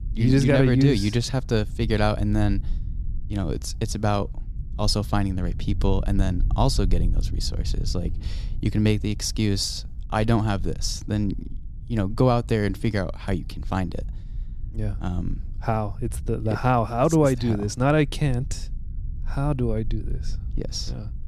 you just you gotta never do. You just have to figure it out. And then, you know, it's it's about also finding the right people and then also getting those resources. Like mm-hmm. you can make the excuse, I don't have this. Then you know, go out there and figure out how you can find it. Yeah. Um, how it's the, the yeah. how. How do I do, do this? Not I can't. How do I do this? Yes. Yeah.